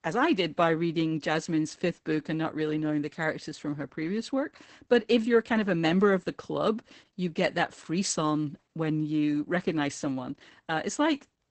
as I did by reading Jasmine's fifth book and not really knowing the characters from her previous work. But if you're kind of a member of the club, you get that frisson when you recognize someone. Uh, It's like,